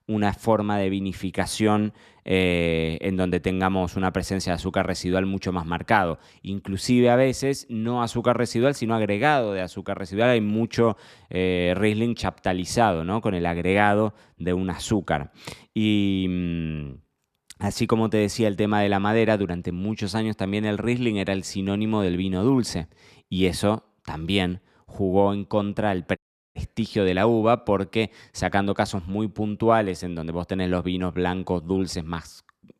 una forma de vinificación eh, en donde tengamos una presencia de azúcar residual mucho más marcado inclusive a veces no azúcar residual sino agregado de azúcar residual hay mucho eh, riesling chaptalizado no con el agregado de un azúcar y así como te decía el tema de la madera durante muchos años también el riesling era el sinónimo del vino dulce y eso también jugó en contra del prestigio de la uva porque, sacando casos muy puntuales en donde vos tenés los vinos blancos dulces más